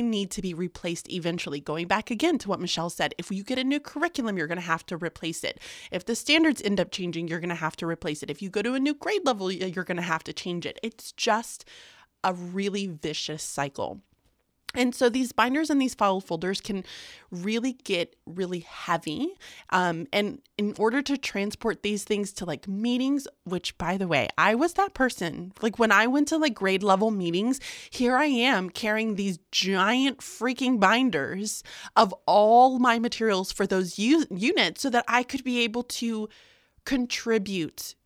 need to be replaced eventually. Going back again to what Michelle said, if you get a new curriculum, you're going to have to replace it. If the standards end up changing, you're going to have to replace it. If you go to a new grade level, you're going to have to change it. It's just a really vicious cycle. And so these binders and these file folders can really get really heavy. Um, and in order to transport these things to like meetings, which by the way, I was that person. Like when I went to like grade level meetings, here I am carrying these giant freaking binders of all my materials for those u- units so that I could be able to contribute